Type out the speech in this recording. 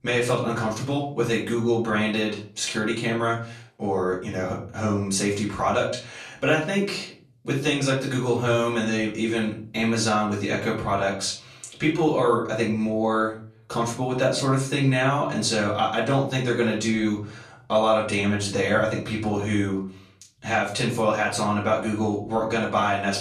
may have felt uncomfortable with a google branded security camera or you know home safety product but i think with things like the google home and the even amazon with the echo products people are i think more comfortable with that sort of thing now and so i, I don't think they're going to do a lot of damage there i think people who have tinfoil hats on about google weren't going to buy a nest